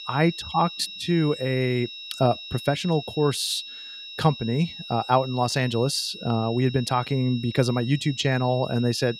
I talked to a, a professional course company uh, out in los angeles uh, we had been talking because of my youtube channel and they said